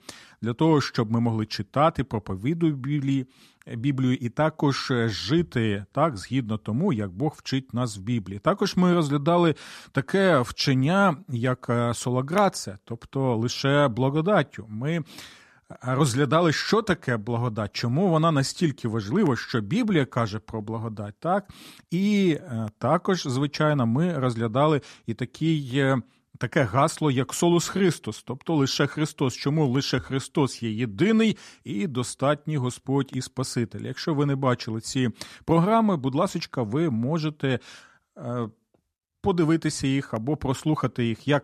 для того, щоб ми могли читати проповіду в Біблії, Біблію і також жити так згідно тому, як Бог вчить нас в Біблії. Також ми розглядали таке вчення, як солограція, тобто лише благодаттю. Ми Розглядали, що таке благодать, чому вона настільки важлива, що Біблія каже про благодать. Так? І також, звичайно, ми розглядали і такі, таке гасло, як Солус Христос, тобто лише Христос, чому лише Христос є єдиний і достатній Господь і Спаситель. Якщо ви не бачили ці програми, будь ласка, ви можете подивитися їх або прослухати їх,